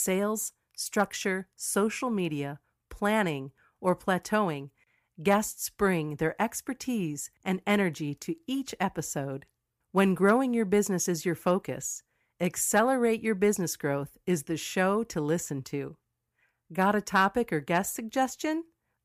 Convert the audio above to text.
sales, structure, social media, planning, or plateauing, guests bring their expertise and energy to each episode. When growing your business is your focus, accelerate your business growth is the show to listen to. Got a topic or guest suggestion?